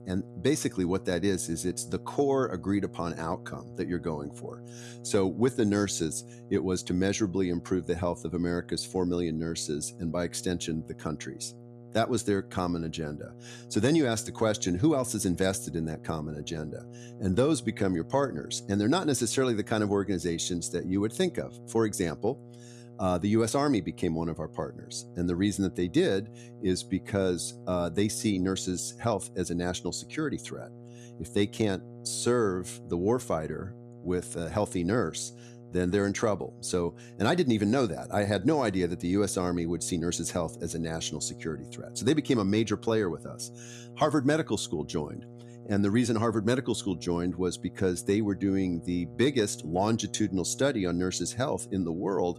And basically, what that is, is it's the core agreed upon outcome that you're going for. So, with the nurses, it was to measurably improve the health of America's 4 million nurses and by extension, the countries. That was their common agenda. So then you ask the question who else is invested in that common agenda? And those become your partners. And they're not necessarily the kind of organizations that you would think of. For example, uh, the US Army became one of our partners. And the reason that they did is because uh, they see nurses' health as a national security threat. If they can't serve the warfighter with a healthy nurse, Then they're in trouble. So, and I didn't even know that. I had no idea that the US Army would see nurses' health as a national security threat. So they became a major player with us. Harvard Medical School joined. And the reason Harvard Medical School joined was because they were doing the biggest longitudinal study on nurses' health in the world.